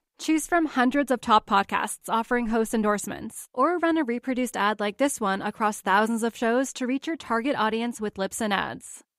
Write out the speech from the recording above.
Choose from hundreds of top podcasts offering host endorsements, or run a reproduced ad like this one across thousands of shows to reach your target audience with lips and ads.